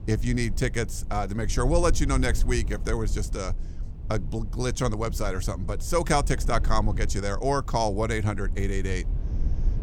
if you need tickets uh, to make sure. We'll let you know next week if there was just a a bl- glitch on the website or something. But SoCalTix.com will get you there or call